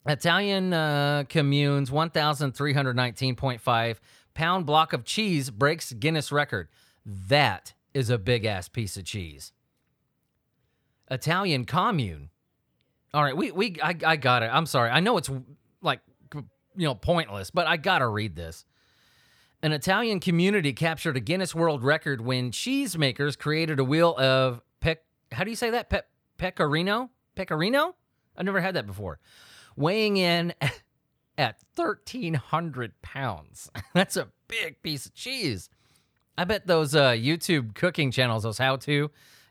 Italian uh, communes 1319.5 pound block of cheese breaks Guinness record. That is a big ass piece of cheese. Italian commune. All right, we we I I got it. I'm sorry. I know it's like you know pointless, but I got to read this. An Italian community captured a Guinness World Record when cheesemakers created a wheel of peck How do you say that Pep... Pecorino? Pecorino? I've never had that before. Weighing in at 1,300 pounds. That's a big piece of cheese. I bet those uh, YouTube cooking channels, those how to,